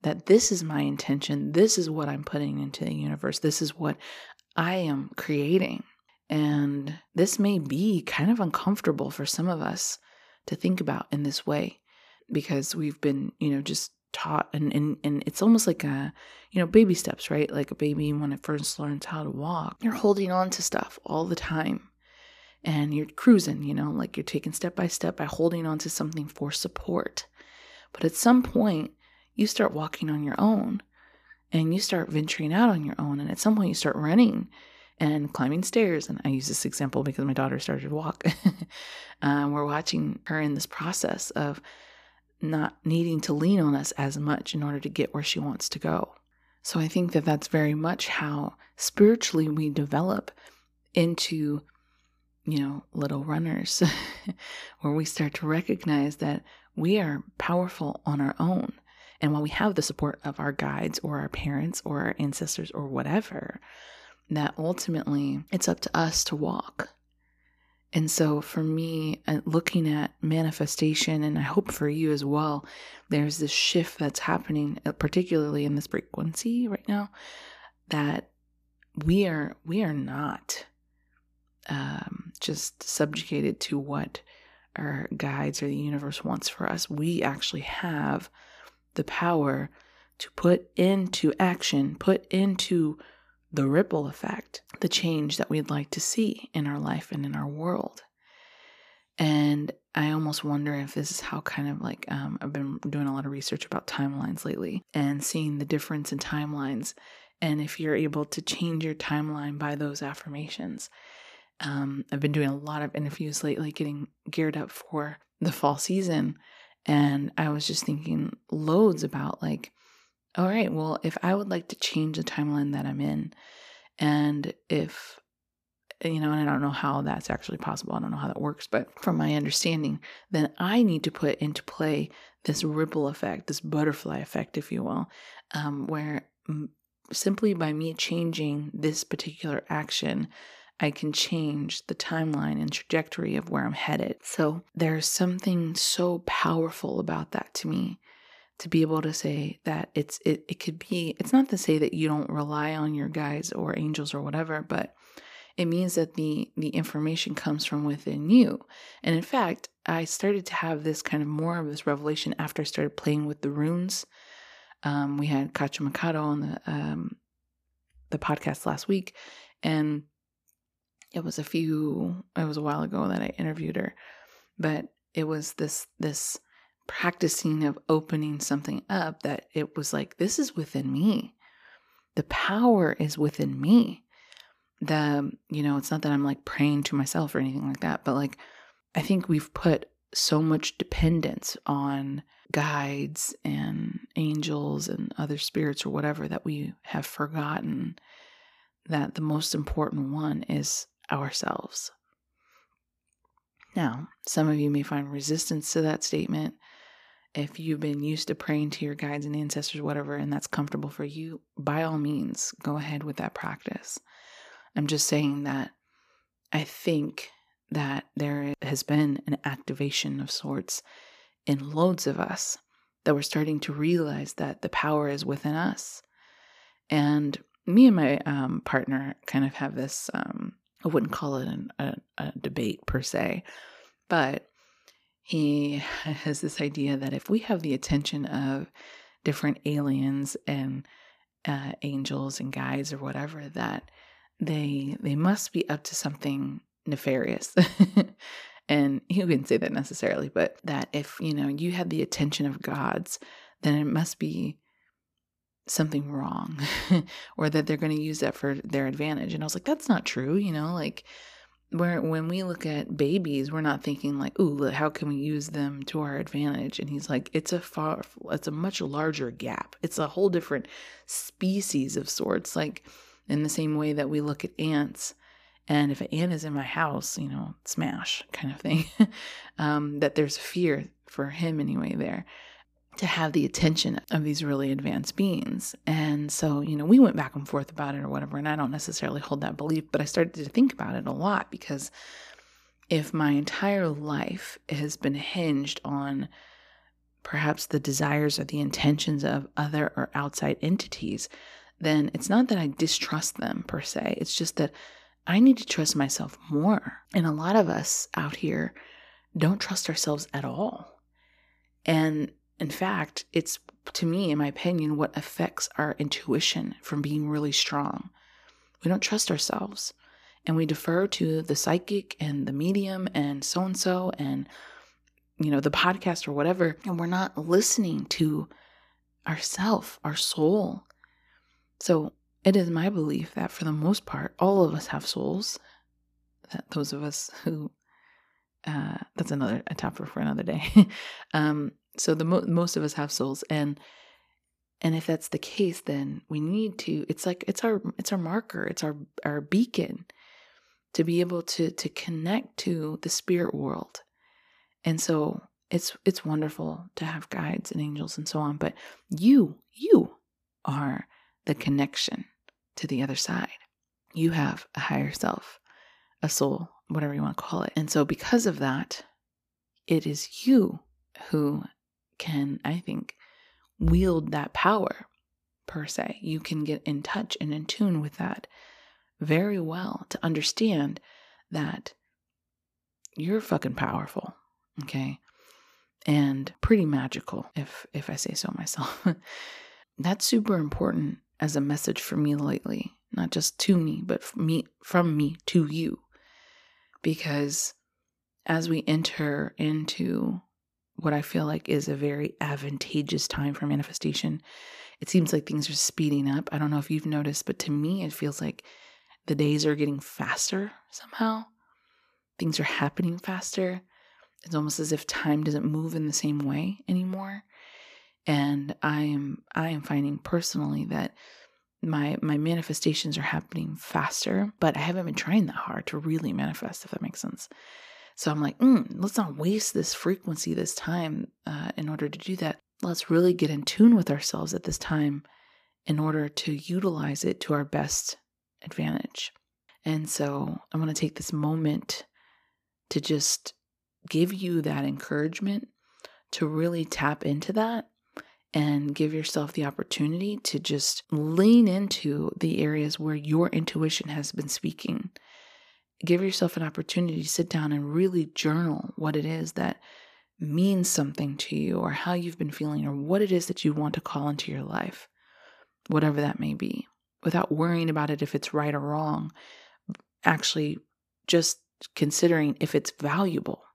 that this is my intention. This is what I'm putting into the universe. This is what I am creating. And this may be kind of uncomfortable for some of us to think about in this way because we've been, you know, just taught and, and and it's almost like a you know baby steps right like a baby when it first learns how to walk you're holding on to stuff all the time and you're cruising you know like you're taking step by step by holding on to something for support but at some point you start walking on your own and you start venturing out on your own and at some point you start running and climbing stairs and i use this example because my daughter started to walk uh, we're watching her in this process of not needing to lean on us as much in order to get where she wants to go. So I think that that's very much how spiritually we develop into, you know, little runners, where we start to recognize that we are powerful on our own. And while we have the support of our guides or our parents or our ancestors or whatever, that ultimately it's up to us to walk and so for me looking at manifestation and i hope for you as well there's this shift that's happening particularly in this frequency right now that we are we are not um, just subjugated to what our guides or the universe wants for us we actually have the power to put into action put into the ripple effect, the change that we'd like to see in our life and in our world. And I almost wonder if this is how kind of like um, I've been doing a lot of research about timelines lately and seeing the difference in timelines and if you're able to change your timeline by those affirmations. Um, I've been doing a lot of interviews lately getting geared up for the fall season and I was just thinking loads about like. All right, well, if I would like to change the timeline that I'm in, and if, you know, and I don't know how that's actually possible, I don't know how that works, but from my understanding, then I need to put into play this ripple effect, this butterfly effect, if you will, um, where simply by me changing this particular action, I can change the timeline and trajectory of where I'm headed. So there's something so powerful about that to me. To be able to say that it's it it could be, it's not to say that you don't rely on your guys or angels or whatever, but it means that the the information comes from within you. And in fact, I started to have this kind of more of this revelation after I started playing with the runes. Um, we had Kachamakado on the um the podcast last week, and it was a few, it was a while ago that I interviewed her, but it was this this practicing of opening something up that it was like this is within me the power is within me the you know it's not that i'm like praying to myself or anything like that but like i think we've put so much dependence on guides and angels and other spirits or whatever that we have forgotten that the most important one is ourselves now some of you may find resistance to that statement if you've been used to praying to your guides and ancestors, whatever, and that's comfortable for you, by all means, go ahead with that practice. I'm just saying that I think that there has been an activation of sorts in loads of us that we're starting to realize that the power is within us. And me and my um, partner kind of have this um, I wouldn't call it an, a, a debate per se, but. He has this idea that if we have the attention of different aliens and uh, angels and guides or whatever, that they they must be up to something nefarious. and he wouldn't say that necessarily, but that if you know you had the attention of gods, then it must be something wrong, or that they're going to use that for their advantage. And I was like, that's not true, you know, like where when we look at babies we're not thinking like ooh how can we use them to our advantage and he's like it's a far it's a much larger gap it's a whole different species of sorts like in the same way that we look at ants and if an ant is in my house you know smash kind of thing um that there's fear for him anyway there to have the attention of these really advanced beings. And so, you know, we went back and forth about it or whatever, and I don't necessarily hold that belief, but I started to think about it a lot because if my entire life has been hinged on perhaps the desires or the intentions of other or outside entities, then it's not that I distrust them per se. It's just that I need to trust myself more. And a lot of us out here don't trust ourselves at all. And in fact it's to me in my opinion what affects our intuition from being really strong we don't trust ourselves and we defer to the psychic and the medium and so and so and you know the podcast or whatever and we're not listening to ourself our soul so it is my belief that for the most part all of us have souls that those of us who uh that's another a topic for another day um so the mo- most of us have souls and and if that's the case then we need to it's like it's our it's our marker it's our our beacon to be able to to connect to the spirit world and so it's it's wonderful to have guides and angels and so on but you you are the connection to the other side you have a higher self a soul whatever you want to call it and so because of that it is you who can i think wield that power per se you can get in touch and in tune with that very well to understand that you're fucking powerful okay and pretty magical if if i say so myself that's super important as a message for me lately not just to me but f- me from me to you because as we enter into what i feel like is a very advantageous time for manifestation it seems like things are speeding up i don't know if you've noticed but to me it feels like the days are getting faster somehow things are happening faster it's almost as if time doesn't move in the same way anymore and i'm am, i'm am finding personally that my my manifestations are happening faster but i haven't been trying that hard to really manifest if that makes sense so I'm like, mm, let's not waste this frequency, this time, uh, in order to do that. Let's really get in tune with ourselves at this time, in order to utilize it to our best advantage. And so I want to take this moment to just give you that encouragement to really tap into that and give yourself the opportunity to just lean into the areas where your intuition has been speaking. Give yourself an opportunity to sit down and really journal what it is that means something to you, or how you've been feeling, or what it is that you want to call into your life, whatever that may be, without worrying about it if it's right or wrong. Actually, just considering if it's valuable.